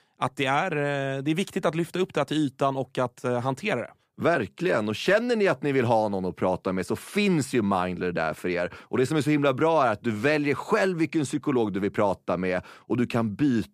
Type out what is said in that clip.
Att det är, det är viktigt att lyfta upp det till ytan och att hantera det. Verkligen, och känner ni att ni vill ha någon att prata med så finns ju Mindler där för er. Och det som är så himla bra är att du väljer själv vilken psykolog du vill prata med och du kan